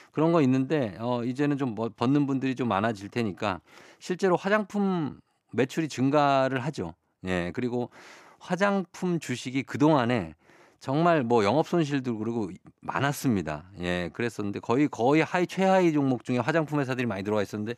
그런 거 있는데 어~ 이제는 좀 뭐~ 벗는 분들이 좀 많아질 테니까 실제로 화장품 매출이 증가를 하죠 예 그리고 화장품 주식이 그동안에 정말 뭐 영업 손실들 그리고 많았습니다. 예, 그랬었는데 거의 거의 하이 최하위 종목 중에 화장품 회사들이 많이 들어와